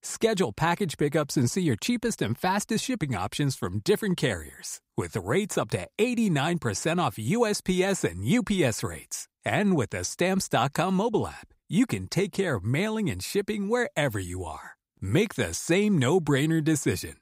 Schedule package pickups and see your cheapest and fastest shipping options from different carriers. With rates up to 89% off USPS and UPS rates. And with the Stamps.com mobile app, you can take care of mailing and shipping wherever you are. Make the same no brainer decision